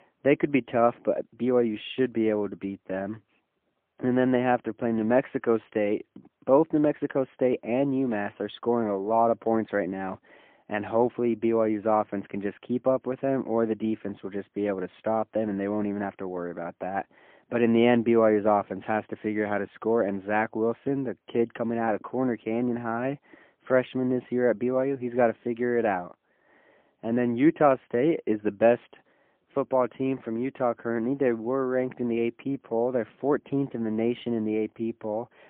They could be tough, but BYU should be able to beat them. And then they have to play New Mexico State. Both New Mexico State and UMass are scoring a lot of points right now. And hopefully, BYU's offense can just keep up with them, or the defense will just be able to stop them and they won't even have to worry about that. But in the end, BYU's offense has to figure out how to score. And Zach Wilson, the kid coming out of Corner Canyon High, freshman this year at BYU, he's got to figure it out. And then Utah State is the best football team from utah currently they were ranked in the ap poll they're 14th in the nation in the ap poll